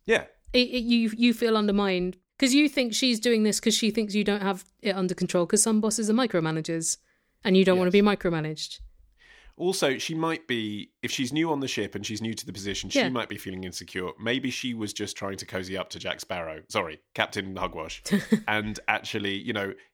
yeah it, it, you you feel undermined because you think she's doing this because she thinks you don't have it under control because some bosses are micromanagers and you don't yes. want to be micromanaged also, she might be if she's new on the ship and she's new to the position. She yeah. might be feeling insecure. Maybe she was just trying to cozy up to Jack Sparrow, sorry, Captain Hugwash, and actually, you know,